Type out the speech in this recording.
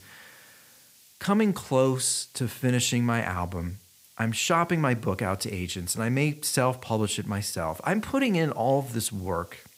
coming close to finishing my album. I'm shopping my book out to agents and I may self-publish it myself. I'm putting in all of this work.